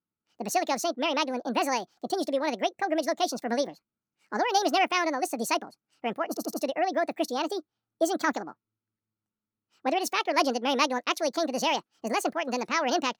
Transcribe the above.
The Basilica of St. Mary Magdalene in Vesely continues to be one of the great pilgrimage locations for believers. Although her name is never found on the lists of disciples, her importance to the early growth of Christianity is incalculable. Whether it is fact or legend that Mary Magdalene actually came to this area is less important than the power and impact